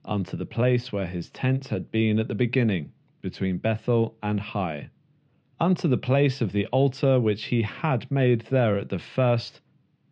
unto the place where his tent had been at the beginning between Bethel and high, unto the place of the altar which he had made there at the first.